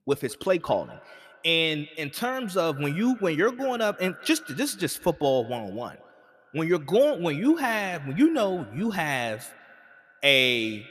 with his play calling. And in terms of when you when you're going up, and just this is just football one on one. When you're going, when you have, when you know you have a